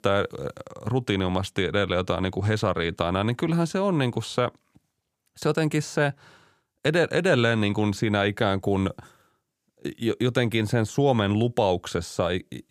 rutiinimasti edelleen jotain niin kuin tai näin, niin kyllähän se on niin kuin se se jotenkin se edelleen niin kuin siinä ikään kuin jotenkin sen Suomen lupauksessa